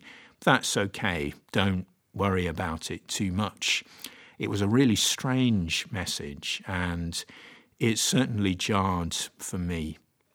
that's okay. Don't worry about it too much. It was a really strange message and it certainly jarred for me